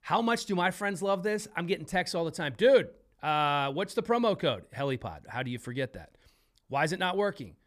How much do my friends love this? I'm getting texts all the time. Dude, uh, what's the promo code? Helipod. How do you forget that? Why is it not working?